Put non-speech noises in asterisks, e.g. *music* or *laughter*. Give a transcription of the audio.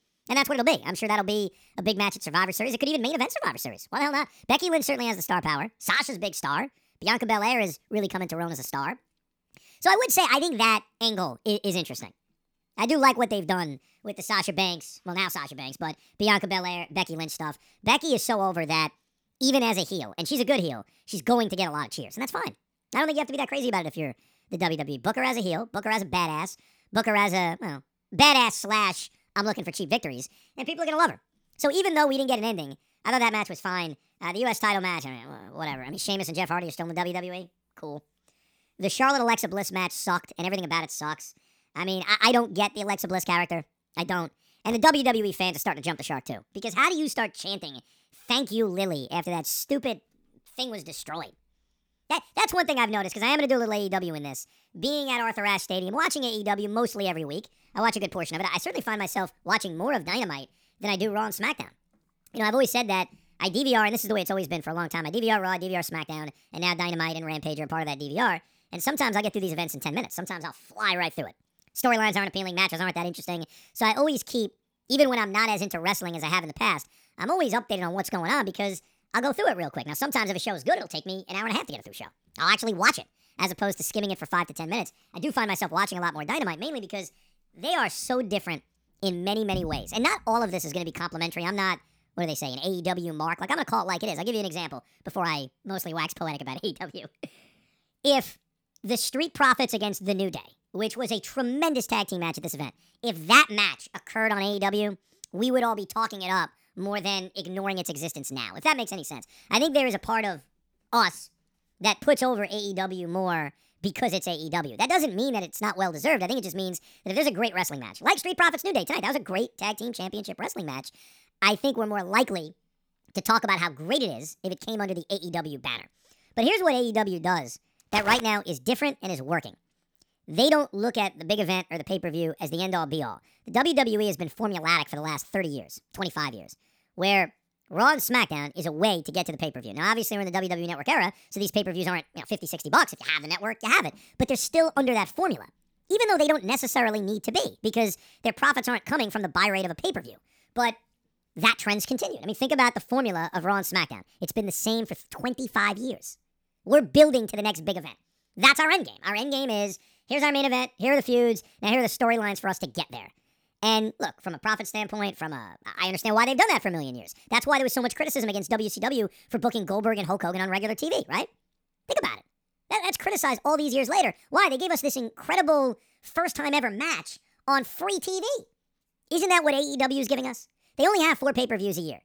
And that's what it'll be. I'm sure that'll be a big match at Survivor Series it could even main event Survivor Series. Why the hell not? Becky Lynch certainly has the star power. Sasha's big star. Bianca Belair is really coming to her own as a star. So I would say I think that angle is, is interesting. I do like what they've done with the Sasha Banks, well now Sasha Banks, but Bianca Belair, Becky Lynch stuff. Becky is so over that even as a heel and she's a good heel. She's going to get a lot of cheers, and that's fine. I don't think you have to be that crazy about it if you're the WWE Booker as a heel, Booker as a badass, Book her as a well badass slash. I'm looking for cheap victories, and people are going to love her. So even though we didn't get an ending, I thought that match was fine. Uh, the U.S. title match, whatever. I mean, Sheamus and Jeff Hardy are still in the WWE. Cool the charlotte alexa bliss match sucked and everything about it sucks i mean I, I don't get the alexa bliss character i don't and the wwe fans are starting to jump the shark too because how do you start chanting thank you lily after that stupid thing was destroyed that that's one thing i've noticed because i am going to do a little aew in this being at arthur ashe stadium watching aew mostly every week i watch a good portion of it i certainly find myself watching more of dynamite than i do raw and smackdown you know i've always said that i dvr and this is the way it's always been for a long time i dvr raw i dvr smackdown and now dynamite and rampage are a part of that dvr and sometimes i'll get through these events in 10 minutes sometimes i'll fly right through it storylines aren't appealing matches aren't that interesting so i always keep even when i'm not as into wrestling as i have in the past I'm always updated on what's going on because I'll go through it real quick. Now, sometimes if a show is good, it'll take me an hour and a half to get it through show. I'll actually watch it as opposed to skimming it for five to ten minutes. I do find myself watching a lot more Dynamite mainly because they are so different in many, many ways. And not all of this is going to be complimentary. I'm not, what do they say, an AEW mark? Like, I'm going to call it like it is. I'll give you an example before I... Mostly wax poetic about AEW. *laughs* if the Street Profits against The New Day, which was a tremendous tag team match at this event, if that match occurred on AEW, we would all be talking it up more than ignoring its existence now. If that makes any sense, I think there is a part of us that puts over AEW more. Because it's AEW. That doesn't mean that it's not well deserved. I think it just means that if there's a great wrestling match, like Street Profits New Day tonight, that was a great tag team championship wrestling match. I think we're more likely to talk about how great it is if it came under the AEW banner. But here's what AEW does that right now is different and is working they don't look at the big event or the pay per view as the end all be all wwe has been formulatic for the last 30 years 25 years where raw and smackdown is a way to get to the pay-per-view now obviously we're in the wwe network era so these pay-per-views aren't you know 50 60 bucks if you have the network you have it but they're still under that formula even though they don't necessarily need to be because their profits aren't coming from the buy rate of a pay-per-view but that trend's continued. I mean, think about the formula of Raw and SmackDown. It's been the same for 25 years. We're building to the next big event. That's our end game. Our end game is here's our main event, here are the feuds, now, here are the storylines for us to get there. And look, from a profit standpoint, from a I understand why they've done that for a million years. That's why there was so much criticism against WCW for booking Goldberg and Hulk Hogan on regular TV, right? Think about it. That, that's criticized all these years later. Why? They gave us this incredible first time ever match on free TV. Isn't that what AEW is giving us? They only have four pay per views a year.